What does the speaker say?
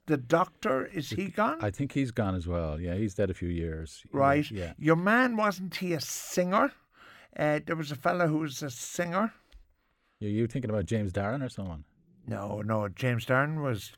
the Doctor, is the, he gone? I think he's gone as well. Yeah, he's dead a few years. Right. Yeah. Your man wasn't he a singer? Uh, there was a fellow who was a singer. Are you thinking about James Darren or someone? No, no. James Darren was